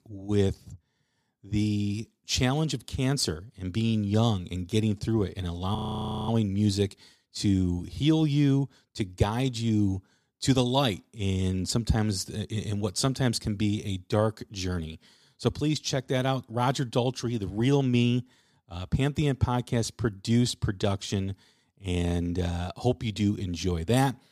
with the challenge of cancer and being young and getting through it and allowing music. To heal you, to guide you to the light in sometimes in what sometimes can be a dark journey. So please check that out. Roger Daltrey, the Real Me, uh, Pantheon Podcast, produce production, and uh, hope you do enjoy that.